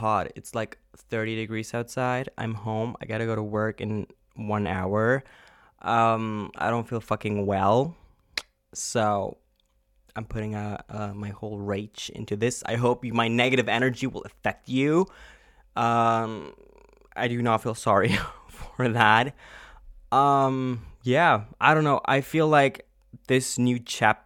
It's like 30 degrees outside. I'm home. I got to go to work in 1 hour. Um, I don't feel fucking well. So, I'm putting uh my whole rage into this. I hope you, my negative energy will affect you. Um, I do not feel sorry for that. Um, yeah. I don't know. I feel like this new